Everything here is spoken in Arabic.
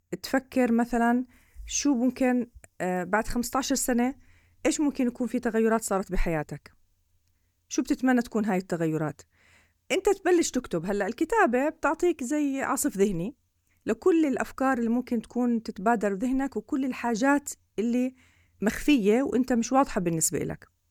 تفكر مثلا شو ممكن بعد 15 سنه ايش ممكن يكون في تغيرات صارت بحياتك؟ شو بتتمنى تكون هاي التغيرات؟ انت تبلش تكتب هلا الكتابه بتعطيك زي عصف ذهني لكل الافكار اللي ممكن تكون تتبادر ذهنك وكل الحاجات اللي مخفيه وانت مش واضحه بالنسبه الك.